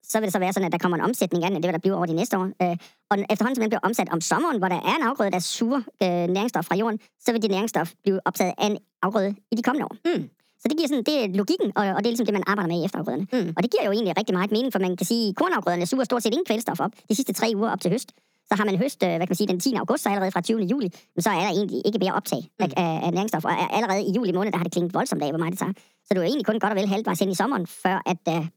så vil det så være sådan, at der kommer en omsætning af den, og det vil der blive over de næste år. Og efterhånden som den bliver omsat om sommeren, hvor der er en afgrøde, der suger næringsstof fra jorden så vil dit næringsstof blive optaget af en afgrøde i de kommende år. Mm. Så det giver sådan, det er logikken, og, og det er ligesom det, man arbejder med i efterafgrøderne. Mm. Og det giver jo egentlig rigtig meget et mening, for man kan sige, at kornafgrøderne suger stort set ingen kvælstof op de sidste tre uger op til høst. Så har man høst, hvad kan man sige, den 10. august, så allerede fra 20. juli, så er der egentlig ikke mere optag af, af næringsstof. Og allerede i juli måned, der har det klinget voldsomt af, hvor meget det tager. Så du er jo egentlig kun godt og vel halvt hen i sommeren, før at øh,